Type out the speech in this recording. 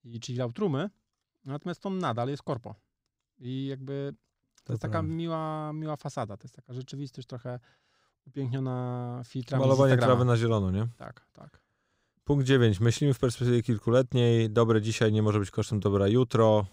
i czyli natomiast to nadal jest korpo. I jakby to tak jest taka, miła, miła fasada. To jest taka rzeczywistość, trochę upiękniona filtra Malowanie z trawy na zielono, nie? Tak, tak. Punkt 9. Myślimy w perspektywie kilkuletniej. Dobre dzisiaj nie może być kosztem dobra jutro.